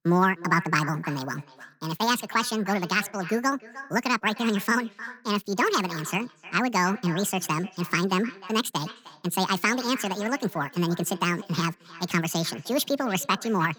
more about the Bible than they will. And if they ask a question, go to the Gospel of Google, look it up right there on your phone. And if you don't have an answer, I would go and research them and find them the next day, and say I found the answer that you were looking for, and then you can sit down and have a conversation. Jewish people respect you more